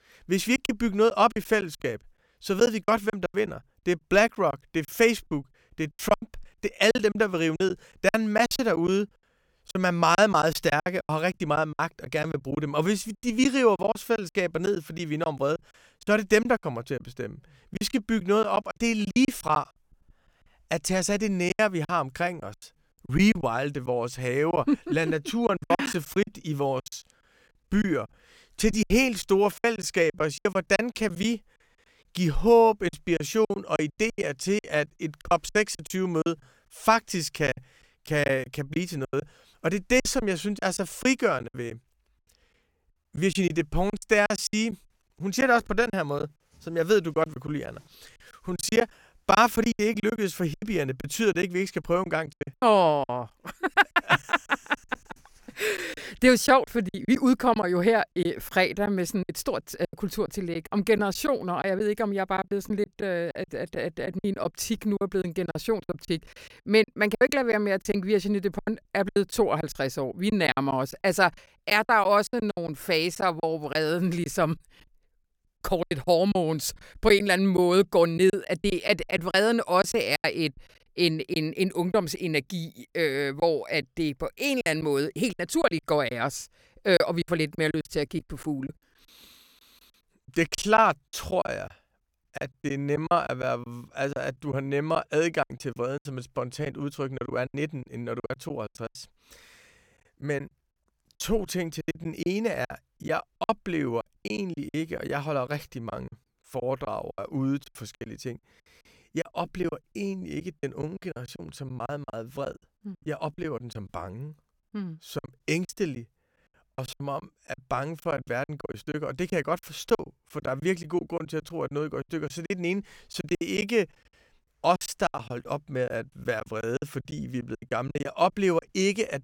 Hvis vi ikke kan bygge noget op i fællesskab, så ved vi godt, hvem der vinder. Det er BlackRock, det er Facebook, det er Trump, det er alle dem, der vil rive ned. Der er en masse derude som er meget, meget stærke og har rigtig meget magt og gerne vil bruge dem. Og hvis vi, de, vi river vores fællesskaber ned, fordi vi er enormt brede, så er det dem, der kommer til at bestemme. Vi skal bygge noget op, og det er lige fra at tage os af det nære, vi har omkring os. Rewilde vores haver. Lad naturen vokse frit i vores byer. Til de helt store fællesskaber og siger, hvordan kan vi give håb, inspiration og idéer til, at et COP26-møde faktisk kan kan, kan blive til noget. Og det er det, som jeg synes er så altså frigørende ved Virginie Pons, det er at sige, hun siger det også på den her måde, som jeg ved, du godt vil kunne lide, Anna. Hun siger, bare fordi det ikke lykkedes for hippierne, betyder det ikke, at vi ikke skal prøve en gang til. Oh. Det er jo sjovt, fordi vi udkommer jo her i fredag med sådan et stort uh, kulturtillæg om generationer. Og jeg ved ikke, om jeg bare er blevet sådan lidt, uh, at, at, at, at min optik nu er blevet en generationsoptik. Men man kan jo ikke lade være med at tænke, at Virginie depont, er blevet 52 år. Vi nærmer os. Altså, er der også nogle faser, hvor vreden ligesom, call it hormones, på en eller anden måde går ned? At, det, at, at vreden også er et... En, en en ungdomsenergi øh, hvor at det på en eller anden måde helt naturligt går af os øh, og vi får lidt mere lyst til at kigge på fugle. Det er klart tror jeg at det er at være altså at du har nemmere adgang til vreden som et spontant udtryk når du er 19 end når du er 52. Men to ting til det den ene er jeg oplever egentlig ikke og jeg holder rigtig mange foredrag ude til forskellige ting. Jeg oplever egentlig ikke den unge generation som meget, meget vred. Jeg oplever den som bange, mm. som ængstelig, og som om er bange for, at verden går i stykker. Og det kan jeg godt forstå, for der er virkelig god grund til at tro, at noget går i stykker. Så det er den ene. Så det er ikke os, der har holdt op med at være vrede, fordi vi er blevet gamle. Jeg oplever ikke, at